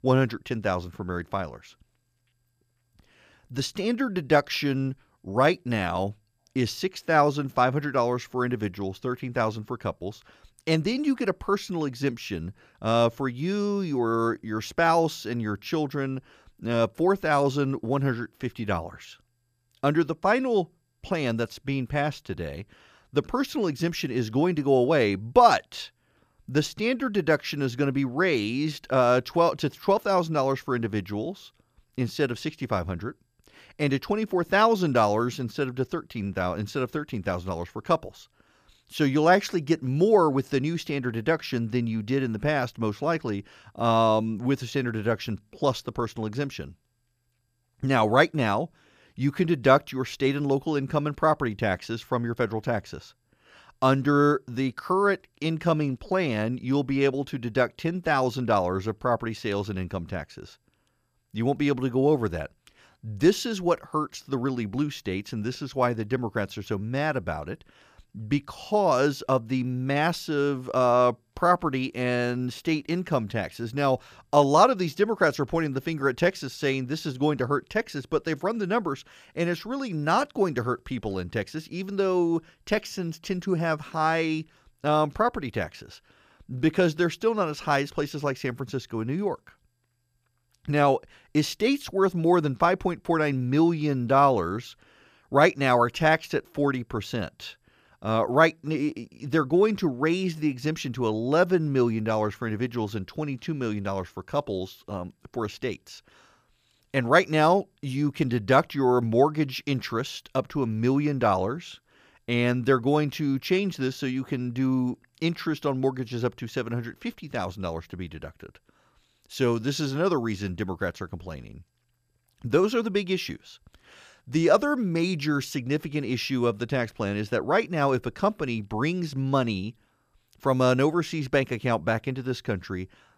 for married filers. The standard deduction right now is $6,500 for individuals, 13000 for couples, and then you get a personal exemption uh, for you, your, your spouse, and your children, uh, $4,150. Under the final Plan that's being passed today, the personal exemption is going to go away, but the standard deduction is going to be raised uh, 12, to twelve thousand dollars for individuals instead of sixty five hundred, and to twenty four thousand dollars instead of to 13, 000, instead of thirteen thousand dollars for couples. So you'll actually get more with the new standard deduction than you did in the past, most likely um, with the standard deduction plus the personal exemption. Now, right now. You can deduct your state and local income and property taxes from your federal taxes. Under the current incoming plan, you'll be able to deduct $10,000 of property sales and income taxes. You won't be able to go over that. This is what hurts the really blue states, and this is why the Democrats are so mad about it. Because of the massive uh, property and state income taxes. Now, a lot of these Democrats are pointing the finger at Texas, saying this is going to hurt Texas, but they've run the numbers and it's really not going to hurt people in Texas, even though Texans tend to have high um, property taxes because they're still not as high as places like San Francisco and New York. Now, estates worth more than $5.49 million right now are taxed at 40%. Uh, right, they're going to raise the exemption to eleven million dollars for individuals and twenty-two million dollars for couples um, for estates. And right now, you can deduct your mortgage interest up to a million dollars, and they're going to change this so you can do interest on mortgages up to seven hundred fifty thousand dollars to be deducted. So this is another reason Democrats are complaining. Those are the big issues. The other major significant issue of the tax plan is that right now, if a company brings money from an overseas bank account back into this country,